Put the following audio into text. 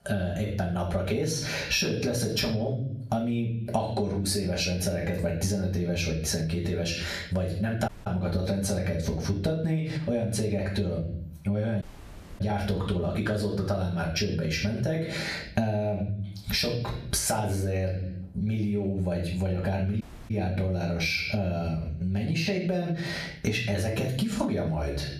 éppen napra kész, sőt, lesz egy csomó, ami akkor 20 éves rendszereket, vagy 15 éves, vagy 12 éves, vagy nem támogatott rendszereket fog futtatni olyan cégektől, vagy olyan gyártóktól, akik azóta talán már csődbe is mentek, sok százezer millió, vagy, vagy akár milliárd dolláros mennyiségben, és ezeket ki fogja majd